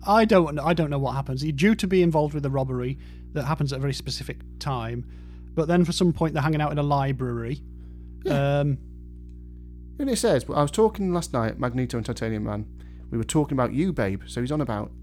I don't. I don't know what happens. You're due to be involved with a robbery that happens at a very specific time, but then for some point they're hanging out in a library. Yeah. Um, and he says, I was talking last night, Magneto and Titanium Man. We were talking about you, babe. So he's on about